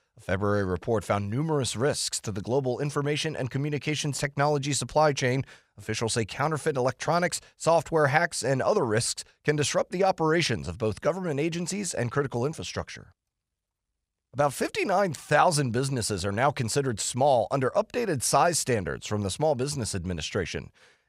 A February report found numerous risks to the global information and communications technology supply chain. Officials say counterfeit electronics, software hacks, and other risks can disrupt the operations of both government agencies and critical infrastructure. About 59,000 businesses are now considered small under updated size standards from the Small Business Administration.